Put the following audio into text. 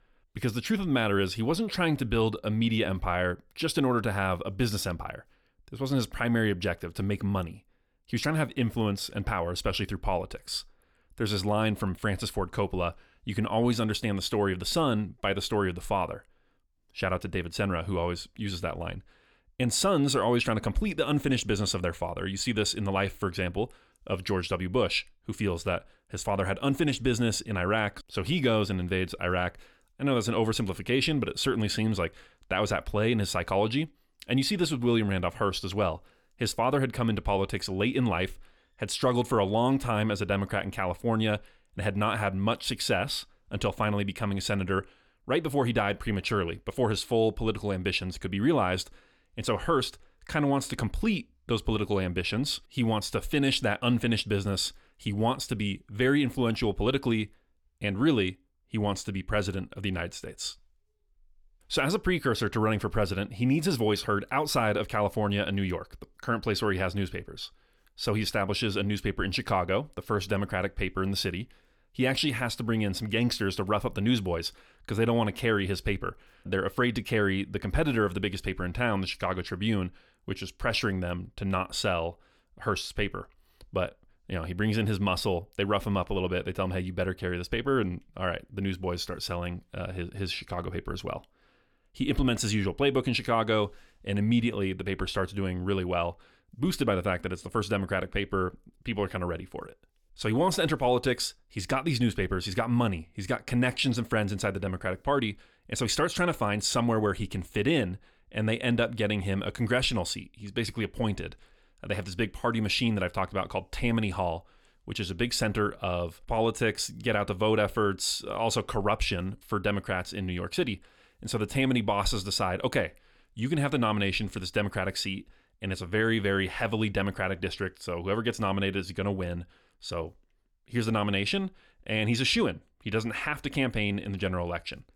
Because the truth of the matter is, he wasn't trying to build a media empire just in order to have a business empire. This wasn't his primary objective, to make money. He was trying to have influence and power, especially through politics. There's this line from Francis Ford Coppola You can always understand the story of the son by the story of the father. Shout out to David Senra, who always uses that line. And sons are always trying to complete the unfinished business of their father. You see this in the life, for example, of George W. Bush, who feels that his father had unfinished business in Iraq, so he goes and invades Iraq. I know that's an oversimplification, but it certainly seems like that was at play in his psychology. And you see this with William Randolph Hearst as well. His father had come into politics late in life, had struggled for a long time as a Democrat in California, and had not had much success until finally becoming a senator right before he died prematurely, before his full political ambitions could be realized. And so, Hearst kind of wants to complete those political ambitions. He wants to finish that unfinished business. He wants to be very influential politically. And really, he wants to be president of the United States. So, as a precursor to running for president, he needs his voice heard outside of California and New York, the current place where he has newspapers. So, he establishes a newspaper in Chicago, the first Democratic paper in the city he actually has to bring in some gangsters to rough up the newsboys because they don't want to carry his paper they're afraid to carry the competitor of the biggest paper in town the chicago tribune which is pressuring them to not sell hearst's paper but you know he brings in his muscle they rough him up a little bit they tell him hey you better carry this paper and all right the newsboys start selling uh, his, his chicago paper as well he implements his usual playbook in chicago and immediately the paper starts doing really well boosted by the fact that it's the first democratic paper people are kind of ready for it so, he wants to enter politics. He's got these newspapers. He's got money. He's got connections and friends inside the Democratic Party. And so he starts trying to find somewhere where he can fit in. And they end up getting him a congressional seat. He's basically appointed. They have this big party machine that I've talked about called Tammany Hall, which is a big center of politics, get out the vote efforts, also corruption for Democrats in New York City. And so the Tammany bosses decide okay, you can have the nomination for this Democratic seat. And it's a very, very heavily Democratic district. So whoever gets nominated is going to win. So here's the nomination. And he's a shoo in. He doesn't have to campaign in the general election.